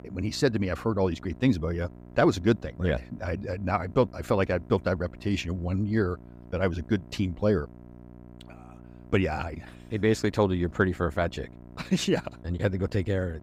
I, when he said to me i've heard all these great things about you that was a good thing right? yeah I, I now i built i felt like i built that reputation in one year that i was a good team player uh, but yeah he basically told you you're pretty for a fat chick yeah and you had to go take care of